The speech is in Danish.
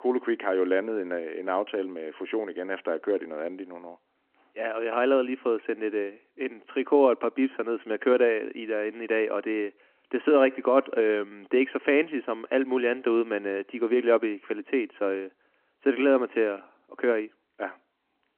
Creek har jo landet en, en aftale med Fusion igen, efter at have kørt i noget andet i nogle år. Ja, og jeg har allerede lige fået sendt et, en trikot og et par bibs ned, som jeg har kørt af i derinde i dag, og det, det sidder rigtig godt. Det er ikke så fancy som alt muligt andet derude, men de går virkelig op i kvalitet, så det så glæder jeg mig til at, at køre i. Ja,